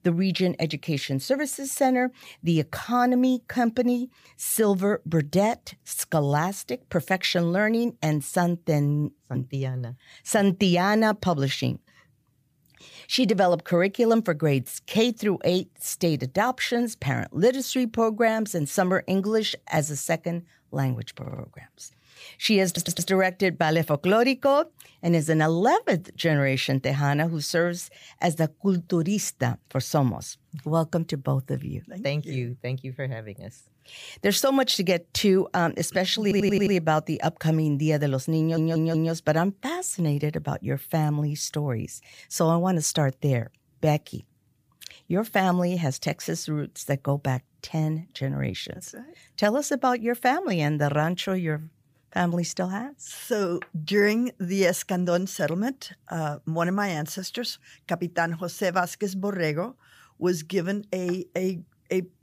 the Region Education Services Center, The Economy Company, Silver Burdette, Scholastic, Perfection Learning, and Santana. Santiana. Santiana Publishing. She developed curriculum for grades K through eight, state adoptions, parent literacy programs, and summer English as a second language programs. She has directed Bale Folklorico and is an 11th generation Tejana who serves as the culturista for Somos. Welcome to both of you. Thank, Thank you. you. Thank you for having us. There's so much to get to, um, especially about the upcoming Dia de los Niños, but I'm fascinated about your family stories. So I want to start there. Becky. Your family has Texas roots that go back ten generations. Right. Tell us about your family and the rancho your family still has. So, during the Escandon settlement, uh, one of my ancestors, Capitan Jose Vasquez Borrego, was given a a, a